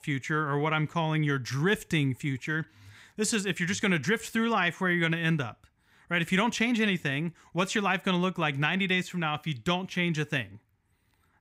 future, or what I'm calling your drifting future. This is if you're just going to drift through life, where you're going to end up, right? If you don't change anything, what's your life going to look like 90 days from now if you don't change a thing?